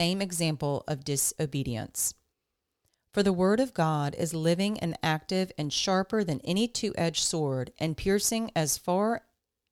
example of disobedience. For the Word of God is living and active and sharper than any two-edged sword, and piercing as far